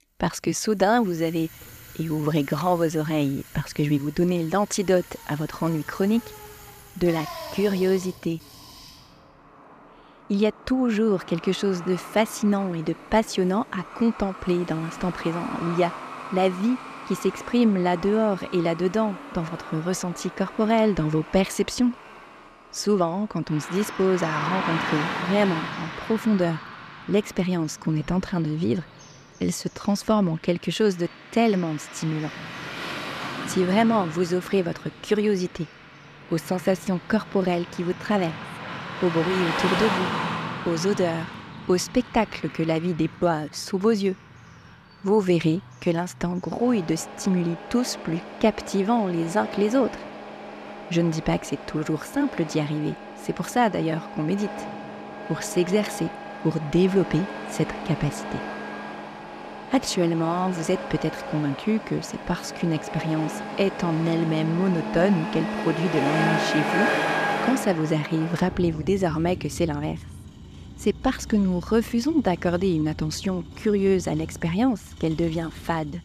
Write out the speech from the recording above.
Parce que soudain, vous avez et ouvrez grand vos oreilles parce que je vais vous donner l'antidote à votre ennui chronique, de la curiosité. Il y a toujours quelque chose de fascinant et de passionnant à contempler dans l'instant présent. Il y a la vie qui s'exprime là-dehors et là-dedans, dans votre ressenti corporel, dans vos perceptions. Souvent, quand on se dispose à rencontrer vraiment en profondeur l'expérience qu'on est en train de vivre, elle se transforme en quelque chose de tellement stimulant. Si vraiment vous offrez votre curiosité aux sensations corporelles qui vous traversent, au bruit autour de vous, aux odeurs, aux spectacles que la vie déploie sous vos yeux, vous verrez que l'instant grouille de stimuli tous plus captivants les uns que les autres. Je ne dis pas que c'est toujours simple d'y arriver, c'est pour ça d'ailleurs qu'on médite, pour s'exercer, pour développer cette capacité. Actuellement, vous êtes peut-être convaincu que c'est parce qu'une expérience est en elle-même monotone qu'elle produit de l'ennui chez vous, quand ça vous arrive, rappelez-vous désormais que c'est l'inverse. C'est parce que nous refusons d'accorder une attention curieuse à l'expérience qu'elle devient fade